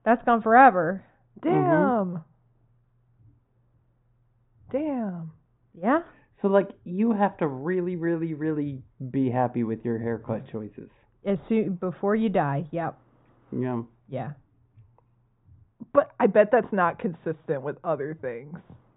That's gone forever. Damn. Mm-hmm. Damn. Yeah. So like, you have to really, really, really be happy with your haircut choices as Assu- soon before you die. Yep. Yeah. Yeah. But I bet that's not consistent with other things.